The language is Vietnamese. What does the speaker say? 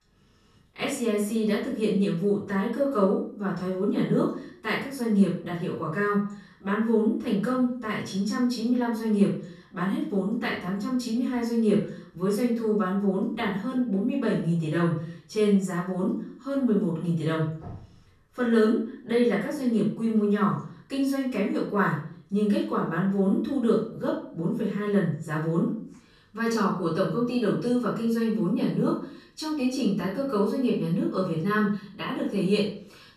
SCIC đã thực hiện nhiệm vụ tái cơ cấu và thoái vốn nhà nước tại các doanh nghiệp đạt hiệu quả cao, bán vốn thành công tại 995 doanh nghiệp, bán hết vốn tại 892 doanh nghiệp với doanh thu bán vốn đạt hơn 47.000 tỷ đồng trên giá vốn hơn 11.000 tỷ đồng. Phần lớn, đây là các doanh nghiệp quy mô nhỏ, kinh doanh kém hiệu quả, nhưng kết quả bán vốn thu được gấp 4,2 lần giá vốn vai trò của tổng công ty đầu tư và kinh doanh vốn nhà nước trong tiến trình tái cơ cấu doanh nghiệp nhà nước ở việt nam đã được thể hiện